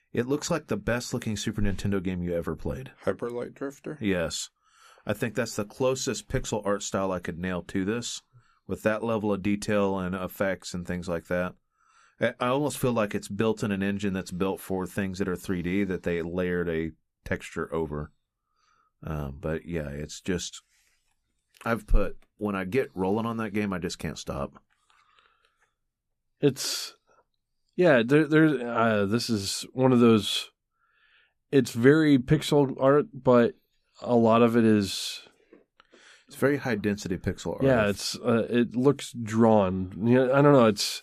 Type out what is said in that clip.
It looks like the best looking Super Nintendo game you ever played. Hyper Light Drifter? Yes. I think that's the closest pixel art style I could nail to this with that level of detail and effects and things like that. I almost feel like it's built in an engine that's built for things that are 3D that they layered a texture over. Um, but yeah, it's just. I've put. When I get rolling on that game, I just can't stop. It's, yeah, there, there's, uh, this is one of those, it's very pixel art, but a lot of it is. It's very high density pixel art. Yeah, it's, uh, it looks drawn. Yeah, you know, I don't know. It's,